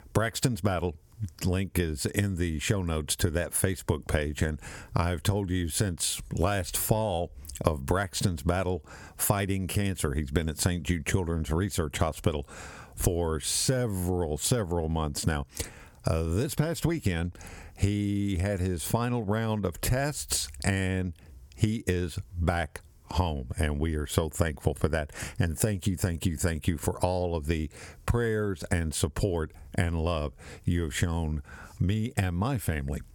braxton's battle link is in the show notes to that facebook page and i've told you since last fall of braxton's battle fighting cancer he's been at st jude children's research hospital for several, several months now. Uh, this past weekend, he had his final round of tests and he is back home. And we are so thankful for that. And thank you, thank you, thank you for all of the prayers and support and love you have shown me and my family